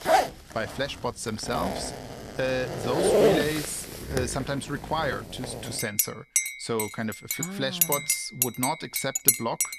by flashbots themselves, uh, those relays uh, sometimes require to censor to so kind of f- ah. flashbots would not accept a block